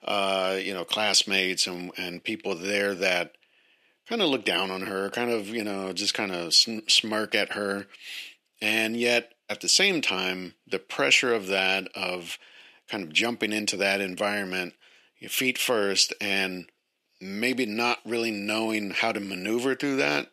uh, you know, classmates and, and people there that, Kind of look down on her, kind of you know just kind of smirk at her, and yet at the same time, the pressure of that of kind of jumping into that environment, your feet first and maybe not really knowing how to maneuver through that